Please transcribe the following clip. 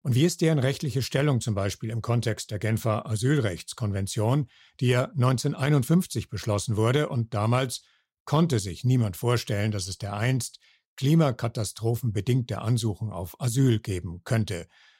Und wie ist deren rechtliche Stellung zum Beispiel im Kontext der Genfer Asylrechtskonvention, die ja 1951 beschlossen wurde und damals konnte sich niemand vorstellen, dass es der einst Klimakatastrophenbedingte Ansuchen auf Asyl geben könnte.